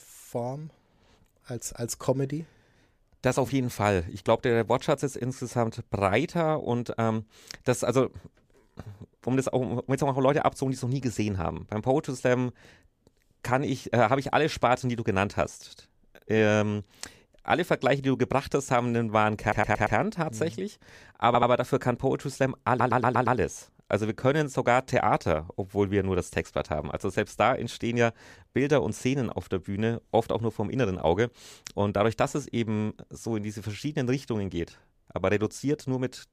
Form als, als Comedy? Das auf jeden Fall. Ich glaube, der, der Wortschatz ist insgesamt breiter und, ähm, das, also, um das auch, um, um jetzt auch mal Leute abzuholen, die es noch nie gesehen haben. Beim Poetry Slam kann ich, äh, habe ich alle Sparten, die du genannt hast. Ähm, alle Vergleiche, die du gebracht hast, haben einen wahren Kern tatsächlich, mhm. aber dafür kann Poetry Slam alles. Also wir können sogar Theater, obwohl wir nur das Textblatt haben. Also selbst da entstehen ja Bilder und Szenen auf der Bühne, oft auch nur vom inneren Auge. Und dadurch, dass es eben so in diese verschiedenen Richtungen geht, aber reduziert nur mit